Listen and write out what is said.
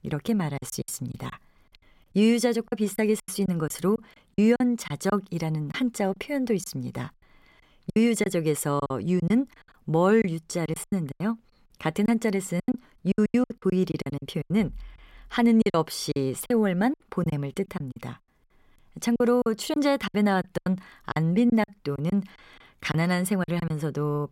이렇게 말할 수 있습니다. 유유자적과 비슷하게 쓸수 있는 것으로 유연자적이라는 한자어 표현도 있습니다. 유유자적에서 유는 뭘 유자를 쓰는데요. 같은 한자를 쓰는 유유도일이라는 표현은 하는 일 없이 세월만 보냄을 뜻합니다. 참고로 출연자의 답에 나왔던 안빈낙도는 가난한 생활을 하면서도